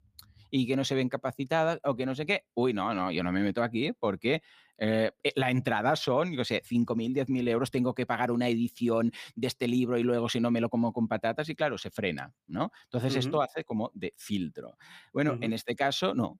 y que no se ven capacitadas o que no sé qué, uy, no, no, yo no me meto aquí porque eh, la entrada son, yo sé, 5.000, mil euros tengo que pagar una edición de este libro y luego si no me lo como con patatas y claro, se frena, ¿no? Entonces uh-huh. esto hace como de filtro. Bueno, uh-huh. en este caso, no.